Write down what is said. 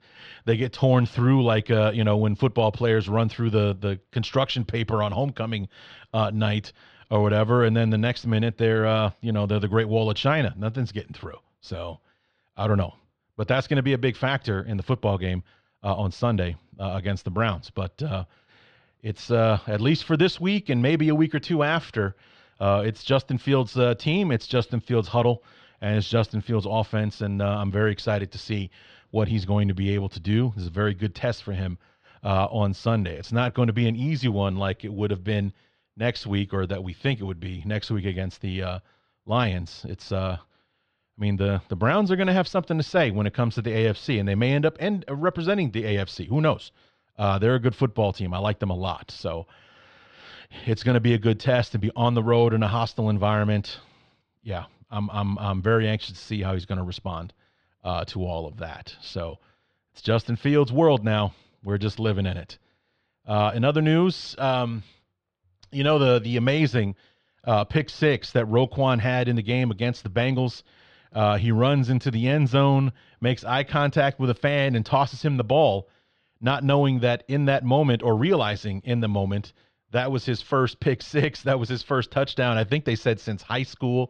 they get torn through like uh, you know when football players run through the the construction paper on homecoming uh, night or whatever, and then the next minute they're, uh, you know, they're the Great Wall of China. Nothing's getting through. So, I don't know, but that's going to be a big factor in the football game uh, on Sunday uh, against the Browns. But uh, it's uh, at least for this week, and maybe a week or two after. Uh, it's Justin Fields' uh, team. It's Justin Fields' huddle, and it's Justin Fields' offense. And uh, I'm very excited to see what he's going to be able to do. This is a very good test for him uh, on Sunday. It's not going to be an easy one, like it would have been next week or that we think it would be next week against the, uh, lions. It's, uh, I mean, the, the Browns are going to have something to say when it comes to the AFC and they may end up end representing the AFC. Who knows? Uh, they're a good football team. I like them a lot. So it's going to be a good test to be on the road in a hostile environment. Yeah. I'm, I'm, I'm very anxious to see how he's going to respond, uh, to all of that. So it's Justin Fields world. Now we're just living in it. Uh, in other news, um, you know the the amazing uh, pick six that Roquan had in the game against the Bengals. Uh, he runs into the end zone, makes eye contact with a fan, and tosses him the ball. Not knowing that in that moment, or realizing in the moment, that was his first pick six. That was his first touchdown. I think they said since high school,